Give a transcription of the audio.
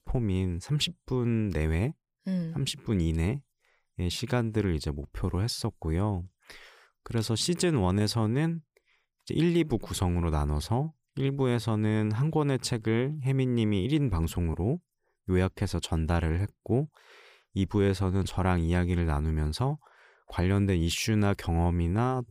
30분 내외, 음. 30분 이내의 시간들을 이제 목표로 했었고요. 그래서 시즌 1에서는 이제 1, 2부 구성으로 나눠서 1부에서는 한 권의 책을 혜민님이 1인 방송으로 요약해서 전달을 했고 2부에서는 저랑 이야기를 나누면서 관련된 이슈나 경험이나